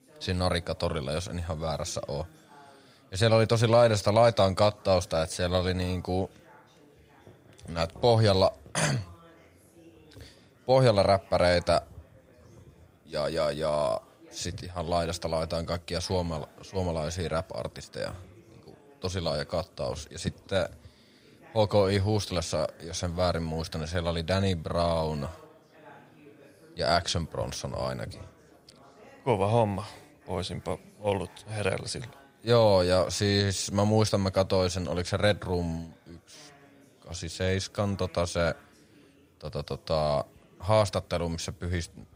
Siinä narikatorilla, jos en ihan väärässä ole. Ja siellä oli tosi laidasta laitaan kattausta, että siellä oli niinku, pohjalla, pohjalla räppäreitä ja, ja, ja sitten ihan laidasta laitaan kaikkia suomal, suomalaisia rap-artisteja. Niin tosi laaja kattaus. Ja sitten HKI huustlessa jos sen väärin muista, niin siellä oli Danny Brown ja Action Bronson ainakin. Kova homma. Oisinpa ollut hereillä sillä. Joo, ja siis mä muistan, mä katsoin sen, oliko se Red Room 187, tota se tota, tota, haastattelu, missä pyhi,